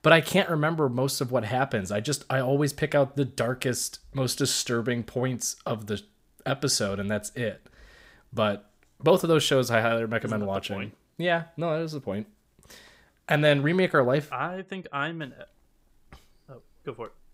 but I can't remember most of what happens. I just I always pick out the darkest, most disturbing points of the episode, and that's it. But both of those shows I highly recommend watching. Yeah, no, that is the point. And then remake our life. I think I'm in. It. Oh, go for